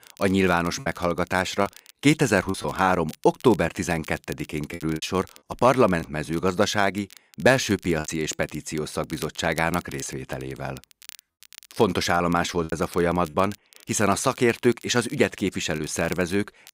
a nyilvános meghallgatásra 2023. október 12-én került sor a parlament mezőgazdasági, belső piaci és petíciós szakbizottságának részvételével. Fontos állomás volt ez a folyamatban, hiszen a szakértők és az ügyet képviselő szervezők